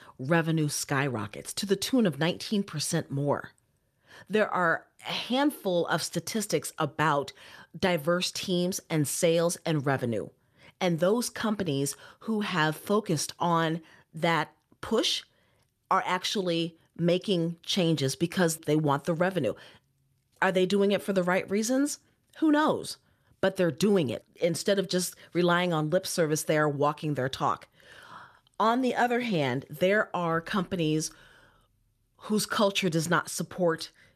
revenue skyrockets to the tune of 19% more. There are a handful of statistics about diverse teams and sales and revenue. And those companies who have focused on that push are actually making changes because they want the revenue. Are they doing it for the right reasons? Who knows? But they're doing it. Instead of just relying on lip service, they are walking their talk. On the other hand, there are companies whose culture does not support.